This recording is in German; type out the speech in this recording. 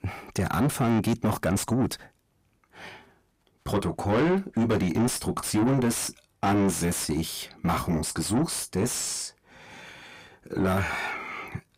Der Anfang geht noch ganz gut. Protokoll über die Instruktion des Ansässigmachungsgesuchs des